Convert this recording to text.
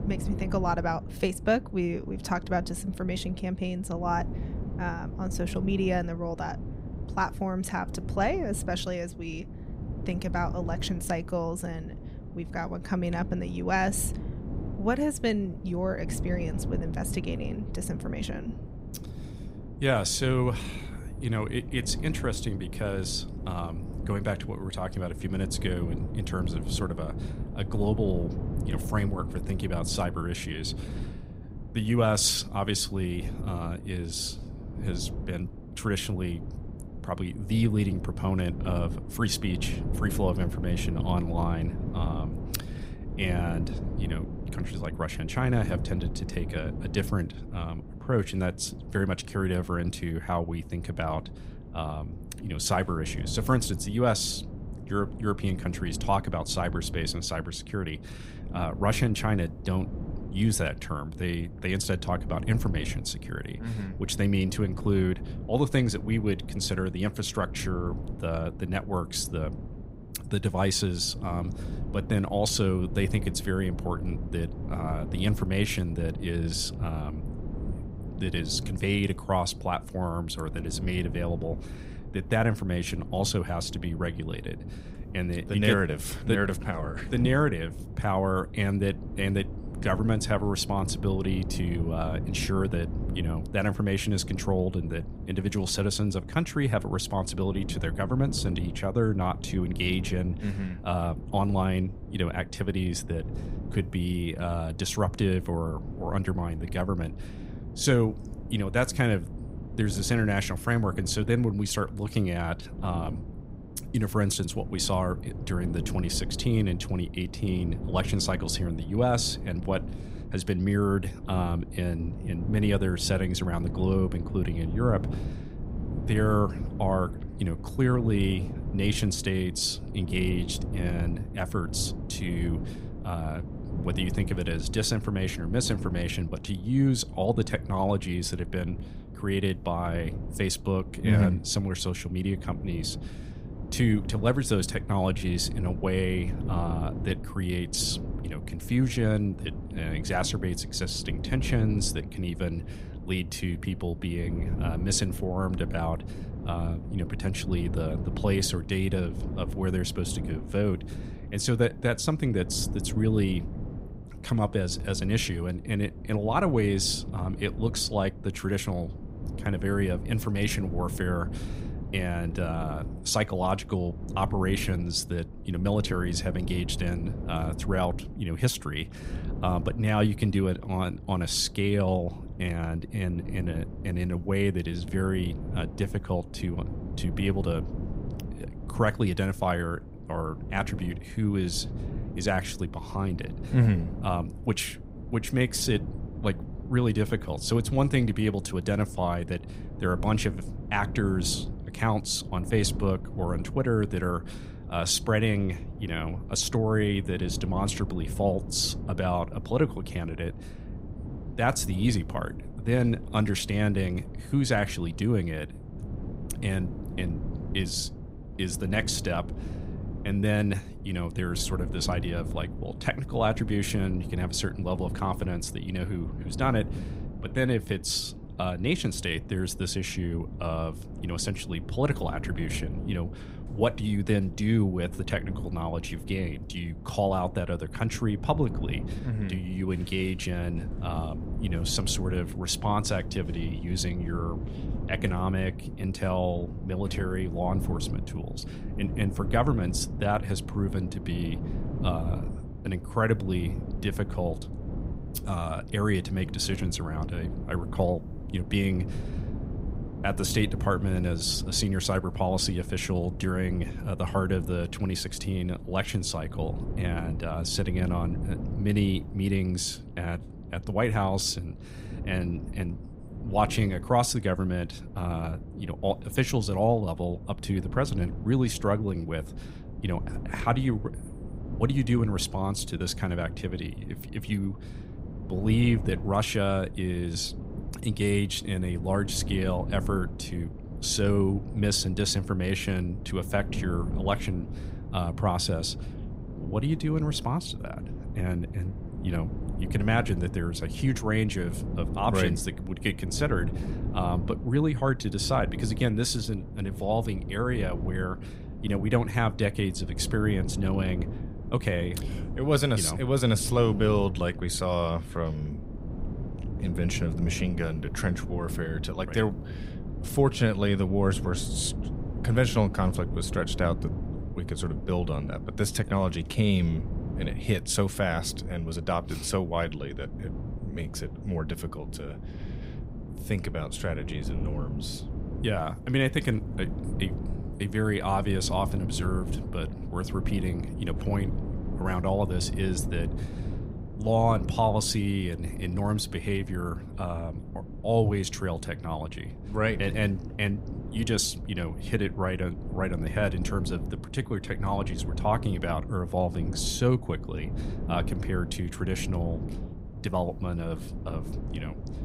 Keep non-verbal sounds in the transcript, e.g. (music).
makes me think a lot about Facebook. We, we've talked about disinformation campaigns a lot. Um, on social media and the role that platforms have to play, especially as we think about election cycles and we've got one coming up in the U.S., what has been your experience with investigating disinformation? Yeah, so you know it, it's interesting because um, going back to what we were talking about a few minutes ago, in in terms of sort of a a global you know framework for thinking about cyber issues, the U.S. obviously uh, is has been traditionally probably the leading proponent of free speech free flow of information online um, and you know countries like russia and china have tended to take a, a different um, approach and that's very much carried over into how we think about um, you know cyber issues so for instance the us Europe, european countries talk about cyberspace and cybersecurity uh, russia and china don't use that term they they instead talk about information security mm-hmm. which they mean to include all the things that we would consider the infrastructure the the networks the the devices um, but then also they think it's very important that uh, the information that is um, that is conveyed across platforms or that is made available that that information also has to be regulated and that, the narrative the, the, narrative power the narrative power and that and that Governments have a responsibility to uh, ensure that you know that information is controlled, and that individual citizens of a country have a responsibility to their governments and to each other not to engage in mm-hmm. uh, online, you know, activities that could be uh, disruptive or or undermine the government. So you know that's kind of there's this international framework, and so then when we start looking at. Um, you know, for instance, what we saw during the 2016 and 2018 election cycles here in the U.S. and what has been mirrored um, in in many other settings around the globe, including in Europe. There are, you know, clearly nation states engaged in efforts to uh, whether you think of it as disinformation or misinformation, but to use all the technologies that have been created by Facebook mm-hmm. and similar social media companies. To, to leverage those technologies in a way uh, that creates you know confusion that uh, exacerbates existing tensions that can even lead to people being uh, misinformed about uh, you know potentially the the place or date of, of where they 're supposed to go vote and so that that 's something that's that 's really come up as as an issue and and it, in a lot of ways um, it looks like the traditional kind of area of information warfare and uh psychological operations that you know militaries have engaged in uh throughout you know history uh, but now you can do it on on a scale and in in a and in a way that is very uh difficult to to be able to correctly identify or, or attribute who is is actually behind it mm-hmm. um, which which makes it like really difficult so it's one thing to be able to identify that there are a bunch of actors accounts on facebook or on twitter that are uh, spreading you know a story that is demonstrably false about a political candidate that's the easy part then understanding who's actually doing it and and is is the next step and then you know there's sort of this idea of like well technical attribution you can have a certain level of confidence that you know who who's done it but then if it's uh, nation state. There's this issue of you know essentially political attribution. You know, what do you then do with the technical knowledge you've gained? Do you call out that other country publicly? Mm-hmm. Do you engage in um, you know some sort of response activity using your economic, intel, military, law enforcement tools? And and for governments, that has proven to be uh, an incredibly difficult uh, area to make decisions around. I, I recall you know being at the state department as a senior cyber policy official during uh, the heart of the 2016 election cycle and uh, sitting in on uh, many meetings at at the white house and and and watching across the government uh, you know all officials at all level up to the president really struggling with you know how do you what do you do in response to this kind of activity if if you believe that russia is engaged in a large scale effort to sow mis and disinformation to affect your election uh, process what do you do in response to that and and you know you can imagine that there is a huge range of of options right. that would get considered um, but really hard to decide because again this is an, an evolving area where you know we don't have decades of experience knowing okay it wasn't a you know, it wasn't a slow build like we saw from Invention of the machine gun to trench warfare to like, right. there. Fortunately, the wars were st- conventional conflict was stretched out that we could sort of build on that. But this technology yeah. came and it hit so fast and was adopted so widely (laughs) that it makes it more difficult to think about strategies and norms. Yeah, I mean, I think in a, a a very obvious, often observed, but worth repeating, you know, point around all of this is that. Law and policy and, and norms of behavior um, are always trail technology, right? And, and and you just you know hit it right on right on the head in terms of the particular technologies we're talking about are evolving so quickly uh, compared to traditional development of of you know